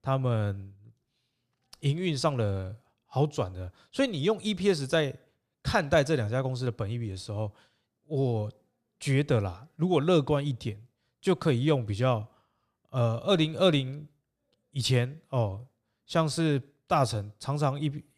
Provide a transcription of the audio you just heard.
他们营运上的。好转的，所以你用 EPS 在看待这两家公司的本益比的时候，我觉得啦，如果乐观一点，就可以用比较呃二零二零以前哦，像是大成常常